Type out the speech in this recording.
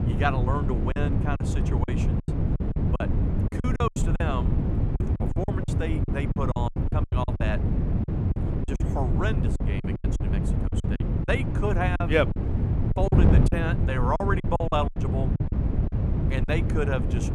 you got to learn to win kind of situations. But kudos to them. With the performance they, they put on coming off that just horrendous game against New Mexico State. They could have yep. folded the tent. They were already bowl eligible, and they could have just